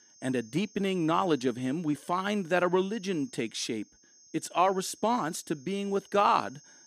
and a deepening knowledge of Him, we find that a religion takes shape. It's our response to being with God.